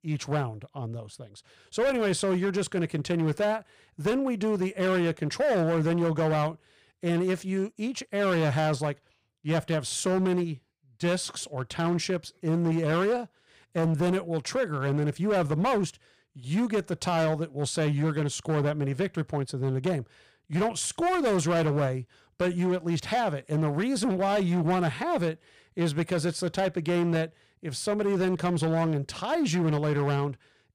each round on those things. So anyway, so you're just going to continue with that. Then we do the area control, where then you'll go out, and if you each area has like you have to have so many disks or townships in the area. And then it will trigger. And then, if you have the most, you get the tile that will say you're going to score that many victory points within the game. You don't score those right away, but you at least have it. And the reason why you want to have it is because it's the type of game that if somebody then comes along and ties you in a later round,